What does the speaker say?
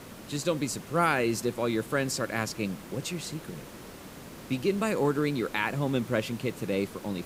just don't be surprised if all your friends start asking what's your secret begin by ordering your at-home impression kit today for only